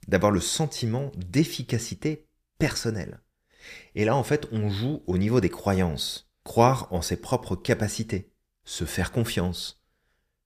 d'avoir le sentiment d'efficacité personnelle. Et là, en fait, on joue au niveau des croyances croire en ses propres capacités, se faire confiance,